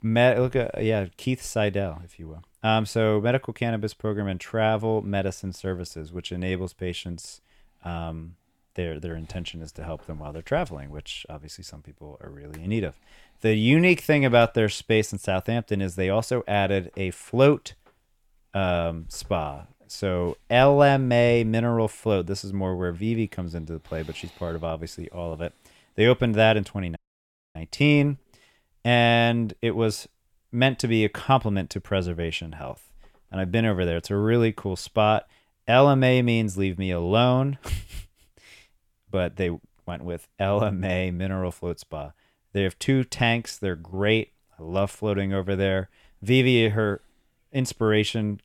Med- look, at, yeah, Keith Seidel, if you will. Um, so medical cannabis program and travel medicine services, which enables patients, um. Their, their intention is to help them while they're traveling, which obviously some people are really in need of. The unique thing about their space in Southampton is they also added a float um, spa. So, LMA Mineral Float. This is more where Vivi comes into the play, but she's part of obviously all of it. They opened that in 2019, and it was meant to be a complement to preservation health. And I've been over there. It's a really cool spot. LMA means leave me alone. But they went with LMA Mineral Float Spa. They have two tanks. They're great. I love floating over there. Vivi, her inspiration